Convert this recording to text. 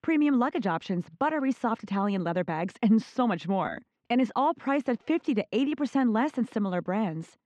premium luggage options, buttery soft Italian leather bags, and so much more. And is all priced at 50 to 80% less than similar brands.